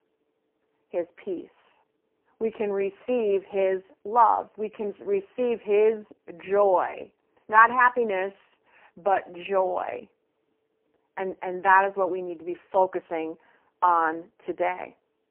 his peace. We can receive his love. We can receive his joy, not happiness, but joy. And, and that is what we need to be focusing on today.